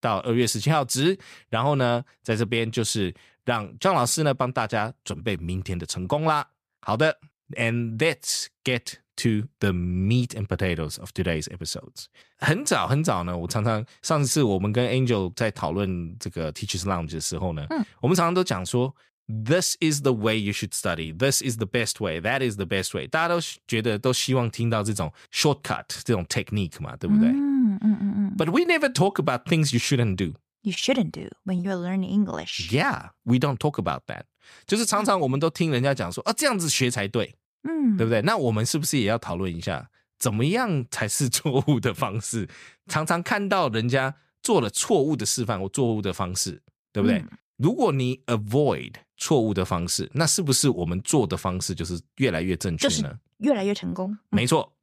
到二月十七号值，然后呢，在这边就是让张老师呢帮大家准备明天的成功啦。好的，And let's get. to the meat and potatoes of today's episodes 很早,很早呢,我常常,我们常常都讲说, this is the way you should study this is the best way that is the best way 大家都觉得,嗯,嗯,嗯。but we never talk about things you shouldn't do you shouldn't do when you are learning english yeah we don't talk about that 嗯，对不对？那我们是不是也要讨论一下，怎么样才是错误的方式？常常看到人家做了错误的示范或错误的方式，对不对？嗯、如果你 avoid 错误的方式，那是不是我们做的方式就是越来越正确呢？越来越成功，嗯、没错